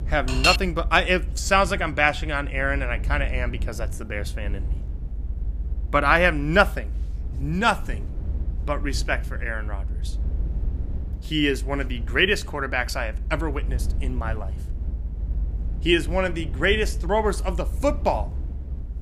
have nothing but, I, it sounds like I'm bashing on Aaron, and I kind of am because that's the Bears fan in me. But I have nothing, nothing but respect for Aaron Rodgers. He is one of the greatest quarterbacks I have ever witnessed in my life. He is one of the greatest throwers of the football